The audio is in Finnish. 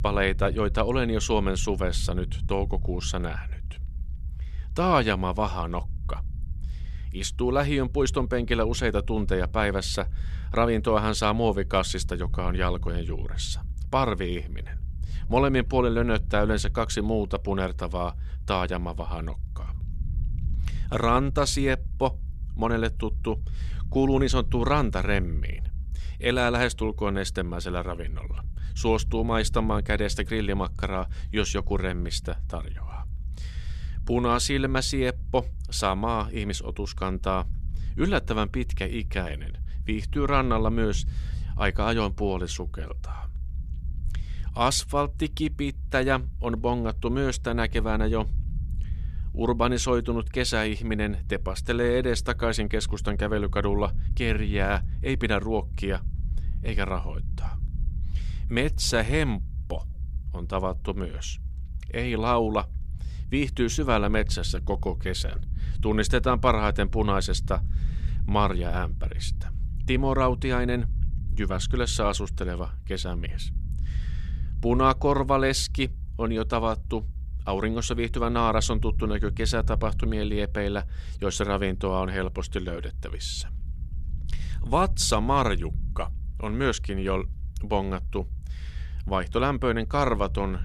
joita olen jo Suomen suvessa nyt toukokuussa nähnyt. Taajama vahan. Istuu lähiön puiston penkillä useita tunteja päivässä, ravintoahan saa muovikassista, joka on jalkojen juuressa. Parvi ihminen. Molemmin puolin lönöttää yleensä kaksi muuta punertavaa, taajamavaa nokkaa. Rantasieppo, monelle tuttu, kuuluu niin sanottuun rantaremmiin. Elää lähestulkoon estämäisellä ravinnolla. Suostuu maistamaan kädestä grillimakkaraa, jos joku remmistä tarjoaa. Puna silmä sieppo, samaa ihmisotuskantaa, yllättävän pitkä ikäinen, viihtyy rannalla myös aika ajoin puoli sukeltaa. Asfalttikipittäjä on bongattu myös tänä keväänä jo. Urbanisoitunut kesäihminen tepastelee edestakaisin keskustan kävelykadulla, kerjää, ei pidä ruokkia eikä rahoittaa. Metsähemppo on tavattu myös. Ei laula, viihtyy syvällä metsässä koko kesän. Tunnistetaan parhaiten punaisesta marjaämpäristä. Timo Rautiainen, Jyväskylässä asusteleva kesämies. Punakorvaleski on jo tavattu. Auringossa viihtyvä naaras on tuttu näkö kesätapahtumien liepeillä, joissa ravintoa on helposti löydettävissä. Vatsa marjukka on myöskin jo bongattu. Vaihtolämpöinen karvaton